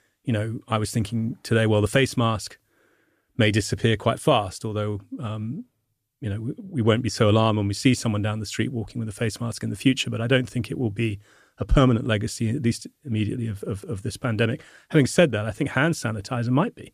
you know, I was thinking today. Well, the face mask may disappear quite fast. Although, um, you know, we, we won't be so alarmed when we see someone down the street walking with a face mask in the future. But I don't think it will be. A permanent legacy, at least immediately, of, of of this pandemic. Having said that, I think hand sanitizer might be.